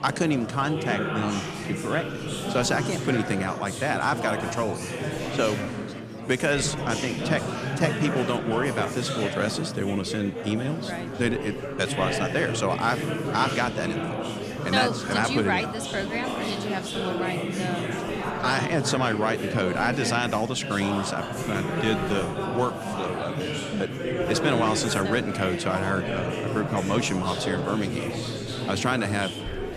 I couldn't even contact them to correct it. So I said, I can't put anything out like that. I've got to control it. So, yeah. because I think tech tech people don't worry about physical addresses; they want to send emails. Right. It, it, that's why it's not there. So i've I've got that info, and so that's did and I you put it write in. this program, or did you have someone write the? I had somebody write the code. I designed okay. all the screens. I, I did the workflow of it, but it's been a while I since I've said- written code. So I'd hired a, a group called Motion Mobs here in Birmingham. I was trying to have